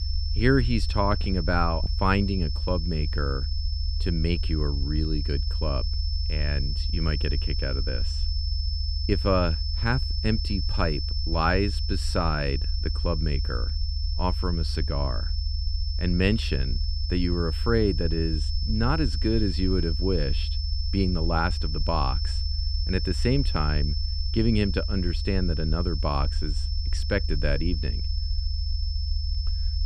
here he's talking about finding a club maker to make you a really good club and you might get a kick out of this if a half empty pipe lies beside the club maker offer him a cigar and mention that you were afraid that it is not as good as you would have wished being the last of the box and at the same time giving him to understand that another box is expected that evening.